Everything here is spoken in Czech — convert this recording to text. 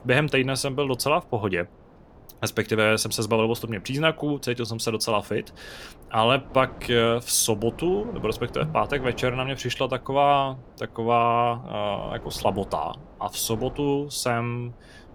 během té jsem byl docela v pohodě. Respektive jsem se zbavil o příznaků, cítil jsem se docela fit, ale pak v sobotu, nebo respektive v pátek večer, na mě přišla taková, taková uh, jako slabota a v sobotu jsem